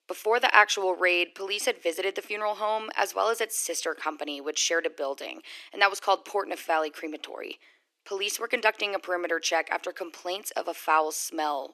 Before the actual raid, police had visited the funeral home as well as its sister company, which shared a building, and that was called Portneuf Valley Crematory. Police were conducting a perimeter check after complaints of a foul smell